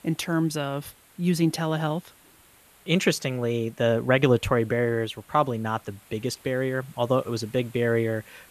in terms of using telehealth? Interestingly, the regulatory barriers were probably not the biggest barrier, although it was a big barrier.